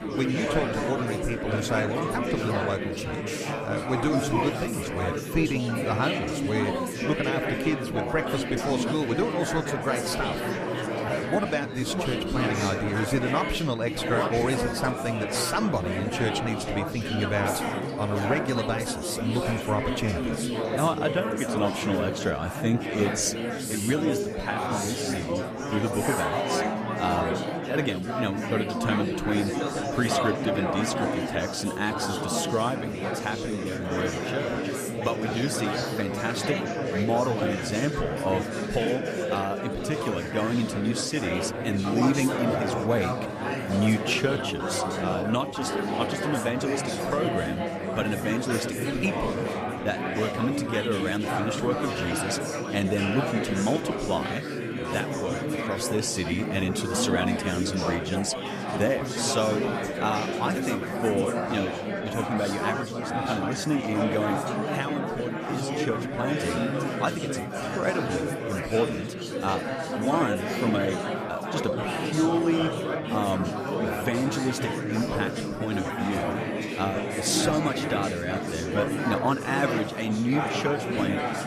When you talk to ordinary people who say, well, I'm comfortable in my local church, uh, we're doing some good things. We're feeding the homeless. We're looking after kids with breakfast before school. We're doing all sorts of great stuff. Uh, what about this church planting idea? Is it an optional extra or is it something that somebody in church needs to be thinking about on a regular basis and looking for opportunities? No, I don't think it's an optional extra. I think it's, it really is the pattern we see through the book of Acts. Um, and again, we, you know, we've got to determine between Prescriptive and descriptive texts, and Acts is describing what's happening there in the early church. But we do see a fantastic model and example of Paul, uh, in particular, going into new cities and leaving in his wake new churches. Uh, not just not just an evangelistic program, but an evangelistic people that were coming together around the finished work of Jesus, and then looking to multiply that work across their city and into the surrounding towns and regions there so uh, i think for you know you're talking about your average listener kind of listening in going how important is church planting i think it's incredibly important uh, one from a uh, just a purely um, evangelistic impact point of view uh, there's so much data out there but you know on average a new church plant